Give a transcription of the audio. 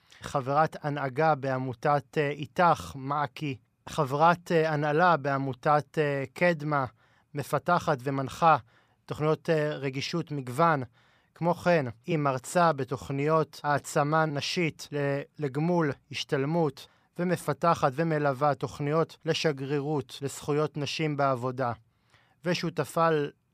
חברת הנהגה בעמותת איתך, מעקי, חברת הנהלה בעמותת קדמה, מפתחת ומנחה תוכניות רגישות מגוון. כמו כן, היא מרצה בתוכניות העצמה נשית לגמול, השתלמות, ומפתחת ומלווה תוכניות לשגרירות, לזכויות נשים בעבודה. ושותפה ל...